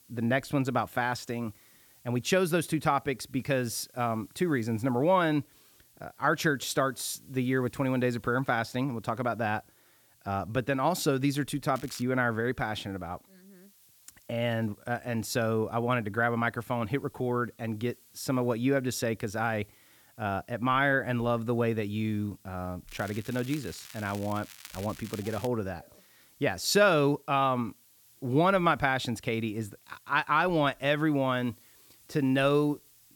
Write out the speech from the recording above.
the next one's about fasting. And we chose those two topics because um, two reasons. Number one, uh, our church starts the year with 21 days of prayer and fasting. And we'll talk about that. Uh, but then also, these are two topics you and I are very passionate about. And uh, and so I wanted to grab a microphone, hit record, and get some of what you have to say because I uh, admire and love the way that you uh, try to get to know Jesus. And I want I want people to get a hold of that. Yeah, so um, one of my passions, Katie, is I, I want everyone to know